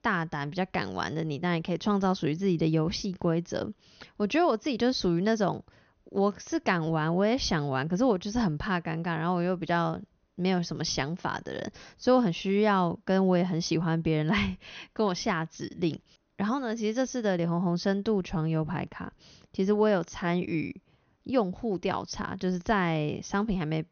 大胆、比较敢玩的你，然也可以创造属于自己的游戏规则。我觉得我自己就属于那种。我是敢玩，我也想玩，可是我就是很怕尴尬，然后我又比较没有什么想法的人，所以我很需要跟我也很喜欢别人来跟我下指令。然后呢，其实这次的李红红深度床游牌卡，其实我有参与用户调查，就是在商品还没